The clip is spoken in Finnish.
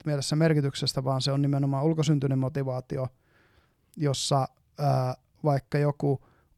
mielessä merkityksestä, vaan se on nimenomaan ulkosyntyinen motivaatio, jossa ää, vaikka joku